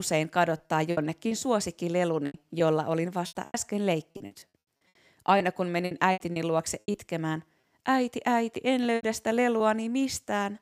kadottaa jonnekin suosikki leluni, jolla olin vasta äsken leikkinyt. Aina kun menin äitini luokse itkemään, "Äiti, äiti, en löydästä leluani, niin mistään?"